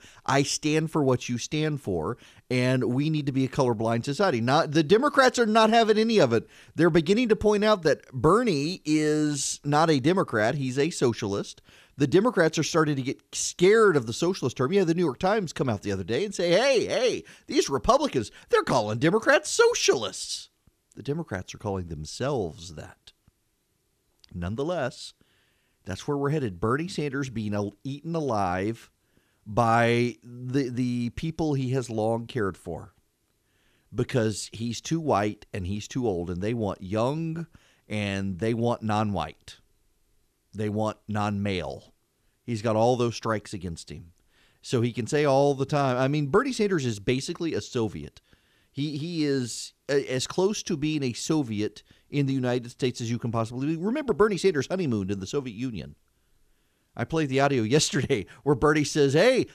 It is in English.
I stand for what you stand for, and we need to be a colorblind society." Not the Democrats are not having any of it. They're beginning to point out that Bernie is not a Democrat, he's a socialist. The Democrats are starting to get scared of the socialist term. Yeah, you know, the New York Times come out the other day and say, "Hey, hey, these Republicans, they're calling Democrats socialists." The Democrats are calling themselves that. Nonetheless, that's where we're headed. Bernie Sanders being al- eaten alive by the the people he has long cared for because he's too white and he's too old and they want young and they want non-white. They want non male. He's got all those strikes against him. So he can say all the time. I mean, Bernie Sanders is basically a Soviet. He, he is a, as close to being a Soviet in the United States as you can possibly be. Remember Bernie Sanders' honeymoon in the Soviet Union? I played the audio yesterday where Bernie says, Hey,